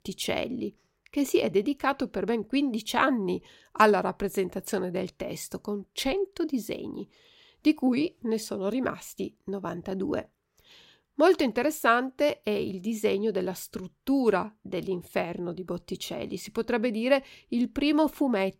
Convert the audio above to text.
che si è dedicato per ben 15 anni alla rappresentazione del testo con 100 disegni, di cui ne sono rimasti 92. Molto interessante è il disegno della struttura dell'inferno di Botticelli. Si potrebbe dire il primo